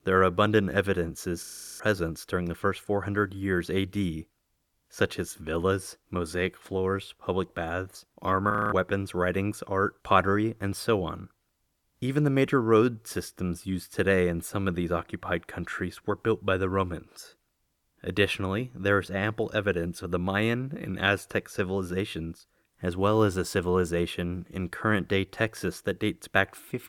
There are abundant evidences presence during the first four hundred years A.D., such as villas, mosaic floors, public baths, armor, weapons, writings, art, pottery, and so on. Even the major road systems used today in some of these occupied countries were built by the Romans. Additionally, there is ample evidence of the Mayan and Aztec civilizations, as well as a civilization in current day Texas that dates back